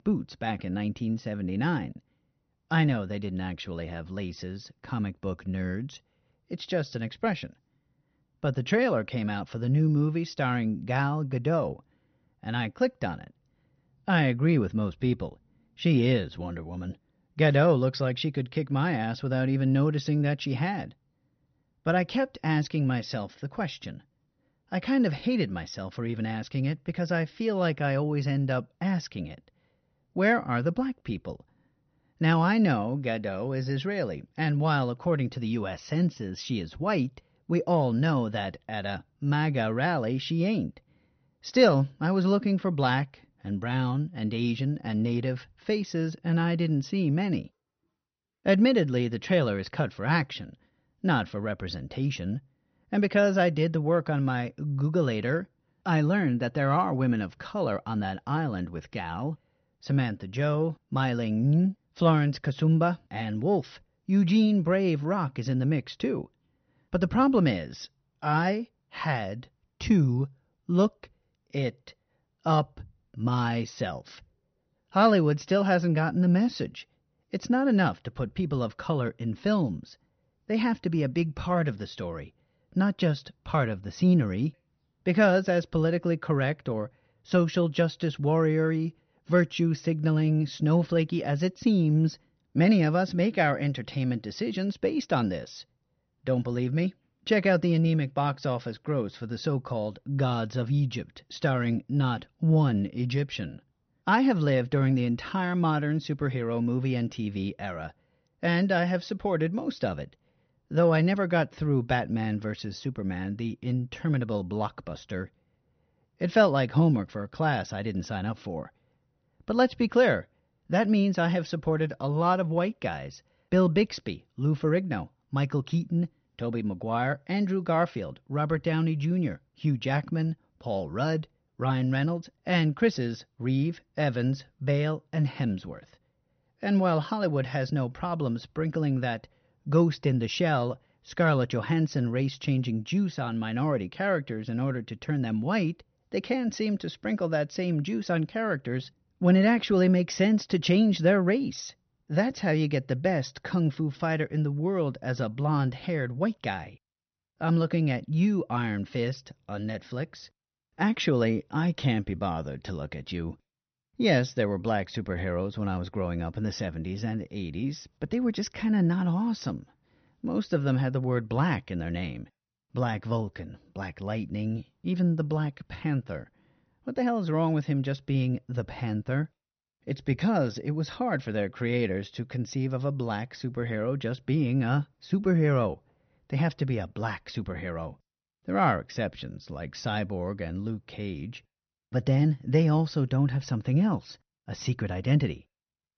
boots back in 1979. I know they didn't actually have laces, comic book nerds. It's just an expression. But the trailer came out for the new movie starring Gal Gadot, and I clicked on it. I agree with most people. She is Wonder Woman. Gadot looks like she could kick my ass without even noticing that she had. But I kept asking myself the question. I kind of hated myself for even asking it because I feel like I always end up asking it. Where are the black people? Now, I know Gadot is Israeli, and while according to the U.S. Census she is white, we all know that at a MAGA rally she ain't. Still, I was looking for black. And brown and Asian and native faces and I didn't see many. Admittedly, the trailer is cut for action, not for representation. And because I did the work on my Googleator, I learned that there are women of color on that island with Gal, Samantha Joe, Mile, Florence Kasumba, and Wolf. Eugene Brave Rock is in the mix too. But the problem is I had to look it up myself hollywood still hasn't gotten the message it's not enough to put people of color in films they have to be a big part of the story not just part of the scenery because as politically correct or social justice warriory virtue signaling snowflakey as it seems many of us make our entertainment decisions based on this don't believe me Check out the anemic box office gross for the so called Gods of Egypt, starring not one Egyptian. I have lived during the entire modern superhero movie and TV era, and I have supported most of it, though I never got through Batman vs. Superman, the interminable blockbuster. It felt like homework for a class I didn't sign up for. But let's be clear that means I have supported a lot of white guys Bill Bixby, Lou Ferrigno, Michael Keaton. Toby Maguire, Andrew Garfield, Robert Downey Jr., Hugh Jackman, Paul Rudd, Ryan Reynolds, and Chris's Reeve, Evans, Bale, and Hemsworth. And while Hollywood has no problem sprinkling that ghost in the shell, Scarlett Johansson race-changing juice on minority characters in order to turn them white, they can't seem to sprinkle that same juice on characters when it actually makes sense to change their race. That's how you get the best kung fu fighter in the world as a blonde-haired white guy. I'm looking at you Iron Fist on Netflix. Actually, I can't be bothered to look at you. Yes, there were black superheroes when I was growing up in the 70s and 80s, but they were just kind of not awesome. Most of them had the word black in their name. Black Vulcan, Black Lightning, even the Black Panther. What the hell is wrong with him just being the Panther? It's because it was hard for their creators to conceive of a black superhero just being a superhero. They have to be a black superhero. There are exceptions, like Cyborg and Luke Cage. But then they also don't have something else a secret identity,